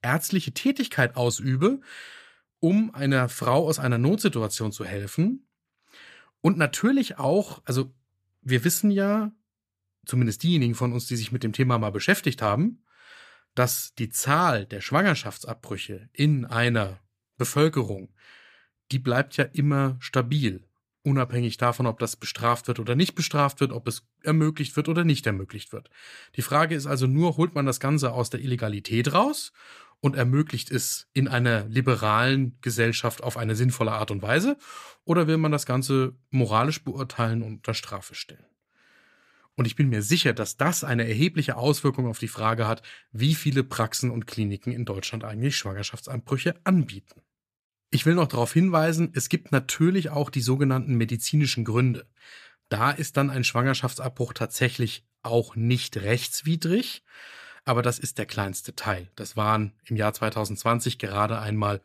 ärztliche Tätigkeit ausübe, um einer Frau aus einer Notsituation zu helfen. Und natürlich auch, also. Wir wissen ja, zumindest diejenigen von uns, die sich mit dem Thema mal beschäftigt haben, dass die Zahl der Schwangerschaftsabbrüche in einer Bevölkerung, die bleibt ja immer stabil, unabhängig davon, ob das bestraft wird oder nicht bestraft wird, ob es ermöglicht wird oder nicht ermöglicht wird. Die Frage ist also nur, holt man das Ganze aus der Illegalität raus? Und ermöglicht es in einer liberalen Gesellschaft auf eine sinnvolle Art und Weise? Oder will man das Ganze moralisch beurteilen und unter Strafe stellen? Und ich bin mir sicher, dass das eine erhebliche Auswirkung auf die Frage hat, wie viele Praxen und Kliniken in Deutschland eigentlich Schwangerschaftsabbrüche anbieten. Ich will noch darauf hinweisen, es gibt natürlich auch die sogenannten medizinischen Gründe. Da ist dann ein Schwangerschaftsabbruch tatsächlich auch nicht rechtswidrig. Aber das ist der kleinste Teil. Das waren im Jahr 2020 gerade einmal